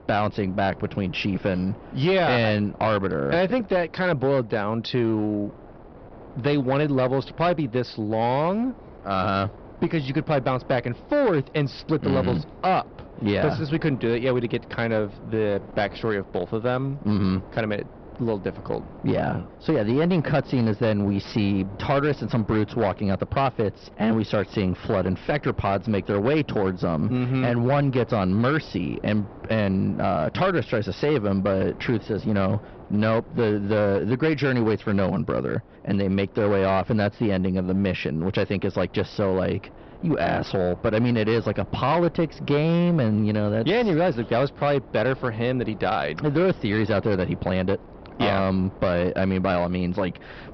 bouncing back between Chief and yeah and Arbiter. And I think that kind of boiled down to they wanted levels to probably be this long Uh uh-huh. because you could probably bounce back and forth and split the mm-hmm. levels up. Yeah, but since we couldn't do it, yeah, we had to get kind of the backstory of both of them. Mm-hmm. Kind of made. it a little difficult, yeah. So yeah, the ending cutscene is then we see Tartarus and some brutes walking out the prophets, and we start seeing flood infector pods make their way towards them. Mm-hmm. And one gets on Mercy, and and uh Tartarus tries to save him, but Truth says, you know, nope the the the great journey waits for no one, brother. And they make their way off, and that's the ending of the mission, which I think is like just so like you asshole. But I mean, it is like a politics game, and you know that's... yeah. And you realize that like, that was probably better for him that he died. There are theories out there that he planned it. Yeah. Um, but I mean by all means, like